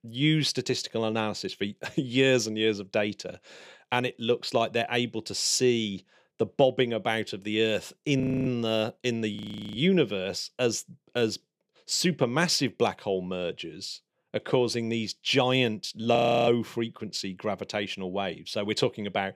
used statistical analysis for years and years of data, and it looks like they're able to see the bobbing about of the Earth in the in the universe as as supermassive black hole mergers. Are causing these giant low frequency gravitational waves. So we're talking about